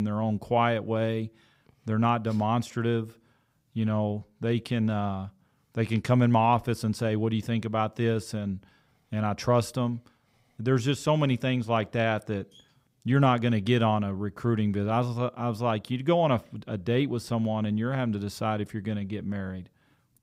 their own quiet way. They're not demonstrative. You know, they can, uh, they can come in my office and say, What do you think about this? And, and I trust them. There's just so many things like that that you're not going to get on a recruiting visit. I was, I was like, You'd go on a, a date with someone, and you're having to decide if you're going to get married